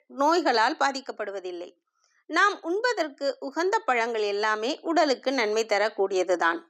நோய்களால் பாதிக்கப்படுவதில்லை நாம் உண்பதற்கு உகந்த பழங்கள் எல்லாமே உடலுக்கு நன்மை